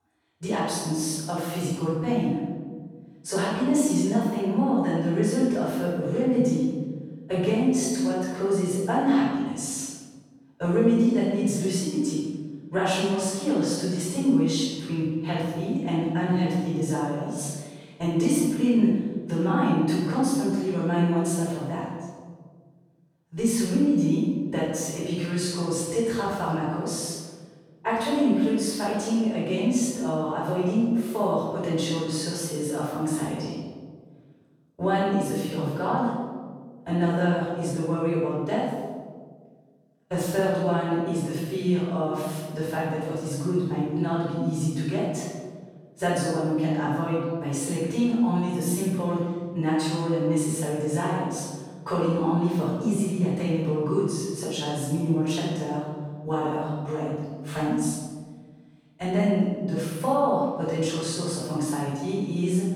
the absence of physical pain. So happiness is nothing more than the result of a remedy against what causes unhappiness, a remedy that needs lucidity, rational skills to distinguish between healthy and unhealthy desires, and discipline the mind to constantly remind oneself of that. This remedy, that Epicurus calls tetrapharmakos, Actually includes fighting against or avoiding four potential sources of anxiety. One is the fear of God, another is the worry about death, a third one is the fear of the fact that what is good might not be easy to get. That's the one you can avoid by selecting only the simple, natural and necessary desires, calling only for easily attainable goods such as minimal shelter. Water, bread, friends. And then the fourth potential source of anxiety is